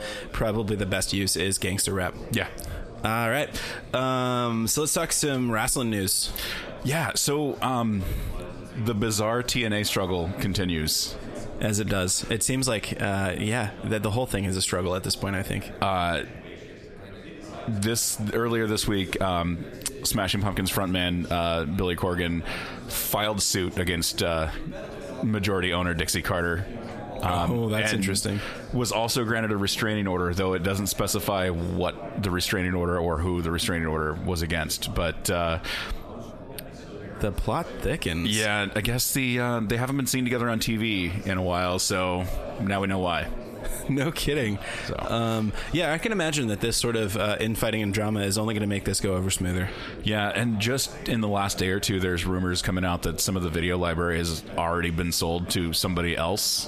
probably the best use is gangster rap. Yeah. All right. Um, so let's talk some wrestling news. Yeah. So, um, the bizarre TNA struggle continues. As it does. It seems like, uh, yeah, that the whole thing is a struggle at this point, I think. Uh, this earlier this week, um, Smashing Pumpkins frontman, uh, Billy Corgan filed suit against, uh, majority owner Dixie Carter. Um, oh, that's and interesting. Was also granted a restraining order, though it doesn't specify what the restraining order or who the restraining order was against, but, uh, the plot thickens yeah i guess the uh, they haven't been seen together on tv in a while so now we know why no kidding so. um yeah i can imagine that this sort of uh, infighting and drama is only going to make this go over smoother yeah and just in the last day or two there's rumors coming out that some of the video library has already been sold to somebody else